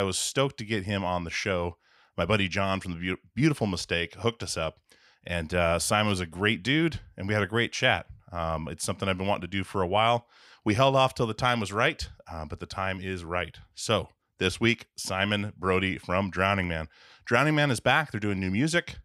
I was stoked to get him on the show. My buddy John from the Be- Beautiful Mistake hooked us up, and uh, Simon was a great dude, and we had a great chat. Um, it's something I've been wanting to do for a while. We held off till the time was right, uh, but the time is right. So this week, Simon Brody from Drowning Man. Drowning Man is back. They're doing new music.